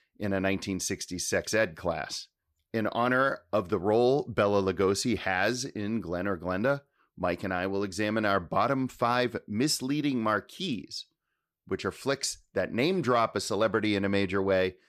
in a 1960s sex ed class in honor of the role Bella Legosi has in Glen or Glenda. Mike and I will examine our bottom 5 misleading marquees which are flicks that name drop a celebrity in a major way